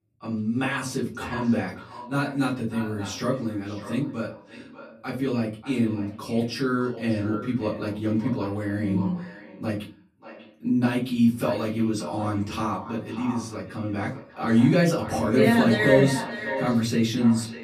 a massive comeback. Not not that they were struggling, I don't think, but I feel like in culture and what people are, like young people are wearing, mm-hmm. like. Nike felt like it was on top but Adidas is like coming back. Are you guys a part of yeah, like those are, conversations